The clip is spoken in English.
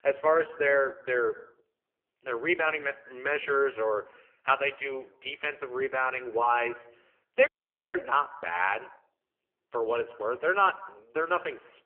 as far as their their their rebounding measures or how they do defensive rebounding wise they're not bad for what it's worth. They're not they're nothing